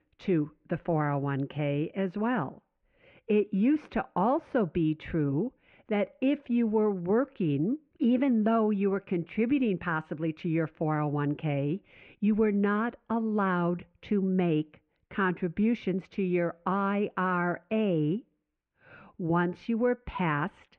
to the 401k as well. It used to also be true that if you were working, even though you were contributing possibly to your 401k, you were not allowed to make contributions to your IRA once you were past